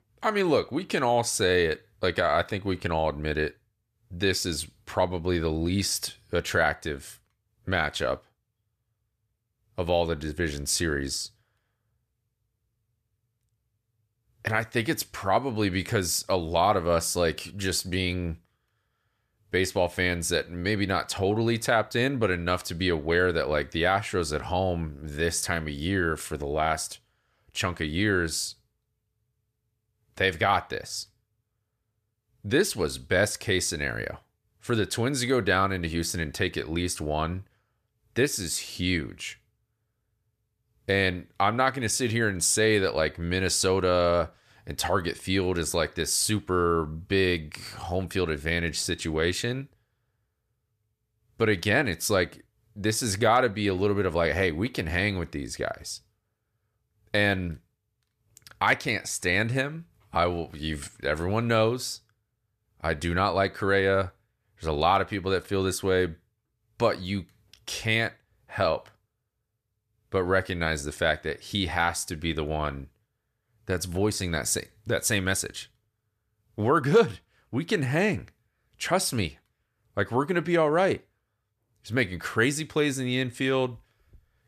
i mean look we can all say it like i think we can all admit it this is probably the least attractive matchup of all the division series and i think it's probably because a lot of us like just being baseball fans that maybe not totally tapped in but enough to be aware that like the Astros at home this time of year for the last chunk of years they've got this this was best case scenario for the twins to go down into houston and take at least one this is huge and i'm not going to sit here and say that like minnesota and target field is like this super big home field advantage situation but again it's like this has got to be a little bit of like hey we can hang with these guys and i can't stand him i will you've everyone knows i do not like korea there's a lot of people that feel this way but you can't help but recognize the fact that he has to be the one that's voicing that same that same message. We're good. We can hang. Trust me. Like we're going to be all right. He's making crazy plays in the infield.